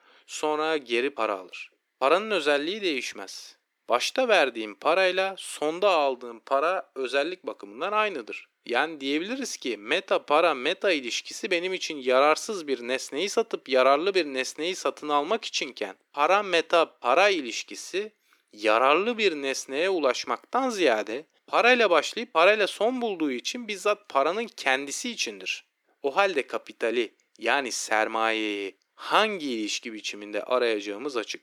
Sonra geri para alır. Paranın özelliği değişmez. Başta verdiğim parayla sonda aldığım para özellik bakımından aynıdır. Yani diyebiliriz ki meta para meta ilişkisi benim için yararsız bir nesneyi satıp yararlı bir nesneyi satın almak içinken para meta para ilişkisi yararlı bir nesneye ulaşmaktan ziyade parayla başlayıp parayla son bulduğu için bizzat paranın kendisi içindir. O halde kapitali yani sermayeyi hangi ilişki biçiminde arayacağımız